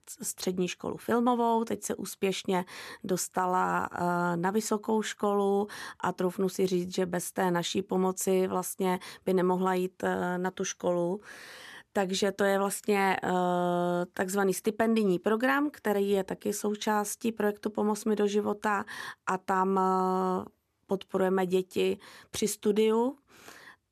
střední školu filmovou, teď se úspěšně dostala na vysokou školu a troufnu si říct, že bez té naší pomoci vlastně by nemohla jít na tu školu. Takže to je vlastně takzvaný stipendijní program, který je taky součástí projektu Pomoc mi do života a tam podporujeme děti při studiu